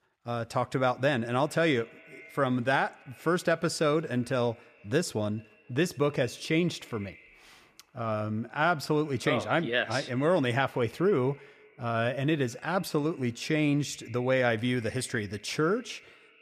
uh, talked about then and i'll tell you from that first episode until this one this book has changed for me um, absolutely changed. Oh, yes. I'm, and we're only halfway through, uh, and it has absolutely changed the way I view the history of the church,